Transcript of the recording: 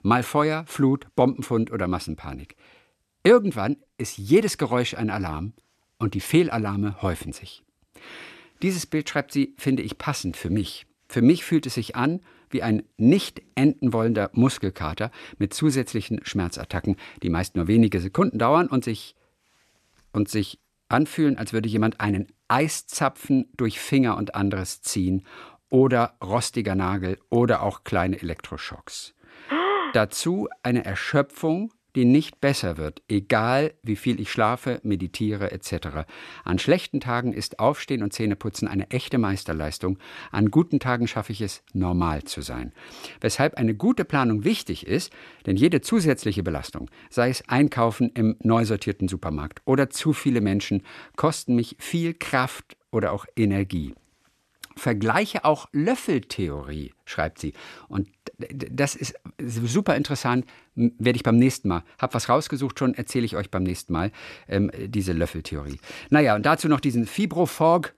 mal feuer flut bombenfund oder massenpanik irgendwann ist jedes geräusch ein alarm und die fehlalarme häufen sich dieses bild schreibt sie finde ich passend für mich für mich fühlt es sich an wie ein nicht enden wollender muskelkater mit zusätzlichen schmerzattacken die meist nur wenige sekunden dauern und sich und sich anfühlen, als würde jemand einen Eiszapfen durch Finger und anderes ziehen, oder rostiger Nagel, oder auch kleine Elektroschocks. Ah. Dazu eine Erschöpfung die nicht besser wird, egal wie viel ich schlafe, meditiere etc. An schlechten Tagen ist Aufstehen und Zähneputzen eine echte Meisterleistung. An guten Tagen schaffe ich es, normal zu sein. Weshalb eine gute Planung wichtig ist, denn jede zusätzliche Belastung, sei es Einkaufen im neu sortierten Supermarkt oder zu viele Menschen, kosten mich viel Kraft oder auch Energie. Vergleiche auch Löffeltheorie, schreibt sie, und das ist super interessant, werde ich beim nächsten Mal. Hab was rausgesucht schon, erzähle ich euch beim nächsten Mal. Diese Löffeltheorie. Naja, und dazu noch diesen Fibro-Fog,